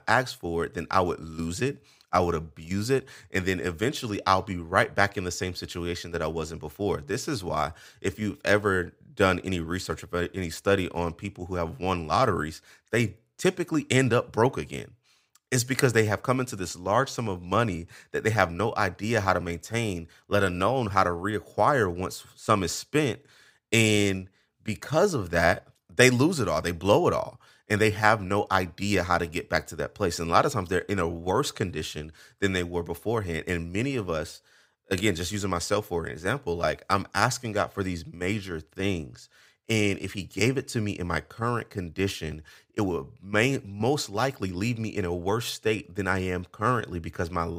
asked for it, then I would lose it. I would abuse it, and then eventually I'll be right back in the same situation that I wasn't before. This is why, if you've ever done any research or any study on people who have won lotteries, they typically end up broke again. It's because they have come into this large sum of money that they have no idea how to maintain, let alone how to reacquire once some is spent. And because of that, they lose it all, they blow it all, and they have no idea how to get back to that place. And a lot of times they're in a worse condition than they were beforehand. And many of us, again, just using myself for an example, like I'm asking God for these major things. And if he gave it to me in my current condition, it would main, most likely leave me in a worse state than I am currently because my